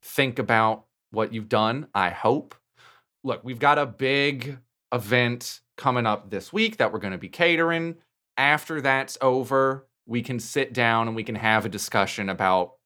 think about what you've done. I hope. Look, we've got a big event coming up this week that we're going to be catering. After that's over, we can sit down and we can have a discussion about